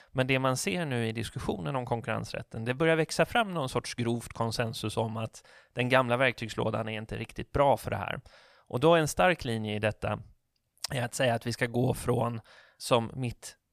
Men det man ser nu i diskussionen om konkurrensrätten, det börjar växa fram någon sorts grovt konsensus om att den gamla verktygslådan är inte riktigt bra för det här. Och då är En stark linje i detta är att säga att vi ska gå från, som mitt